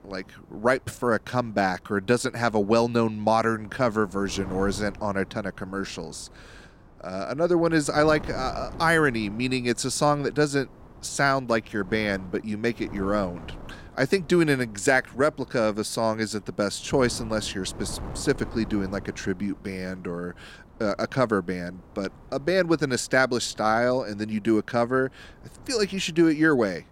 like ripe for a comeback, or doesn't have a well-known modern cover version, or isn't on a ton of commercials. Uh, another one is I like uh, irony, meaning it's a song that doesn't sound like your band but you make it your own. I think doing an exact replica of a song isn't the best choice unless you're specifically doing like a tribute band or a cover band, but a band with an established style and then you do a cover, I feel like you should do it your way.